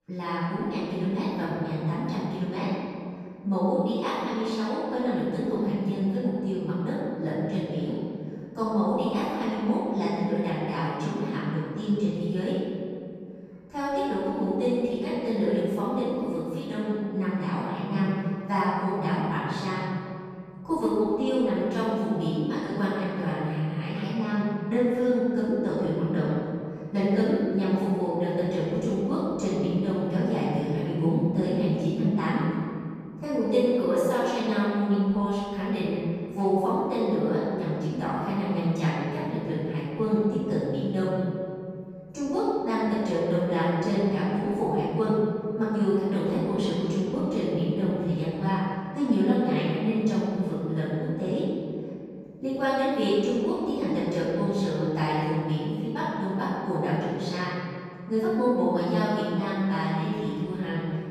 là 4.000 km và 1.800 km. Mẫu DF-26 có năng lực tấn công hạt nhân với mục tiêu mặt đất lẫn trên biển. Còn mẫu DF-21 là tên lửa đạn đạo chống hạm đầu tiên trên thế giới. Theo tiết lộ của nguồn tin, thì các tên lửa được phóng đến khu vực phía đông, nam đảo Hải Nam và quần đảo Hoàng Sa. Khu vực mục tiêu nằm trong vùng biển mà Cơ quan An toàn Hàng hải Hải Nam đơn phương cấm tàu thuyền hoạt động, lệnh cấm nhằm phục vụ đợt tập trận của Trung Quốc trên biển Đông kéo dài từ 24 tới 29 tháng 8. Theo nguồn tin của South China Morning Post khẳng định, vụ phóng tên lửa nhằm chứng tỏ khả năng ngăn chặn các lực lượng hải quân tiếp cận biển Đông. Trung Quốc đang tập trận đồng loạt trên cả bốn vùng hải quân, mặc dù các động thái quân sự của Trung Quốc trên biển Đông thời gian qua gây nhiều lo ngại an ninh trong khu vực lẫn quốc tế. Liên quan đến việc Trung Quốc tiến hành tập trận quân sự tại vùng biển phía bắc đông bắc quần đảo Trường Sa, người phát ngôn Bộ Ngoại giao Việt Nam bà Lê Thị Thu Hằng